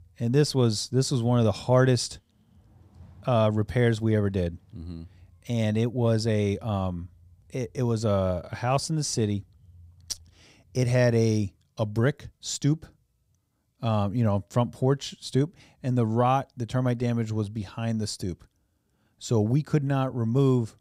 and this was this was one of the hardest uh, repairs we ever did mm-hmm. and it was a um it, it was a house in the city it had a a brick stoop um you know front porch stoop and the rot the termite damage was behind the stoop so we could not remove